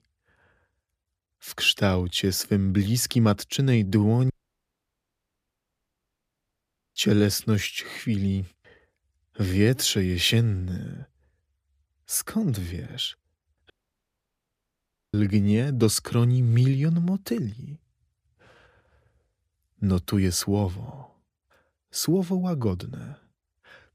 W kształcie swym bliski matczynej dłoni bezcielesność chwili. Wietrze jesienny, skąd wiesz, lgnie do skroni milion motyli? Notuję słowo, słowo łagodne.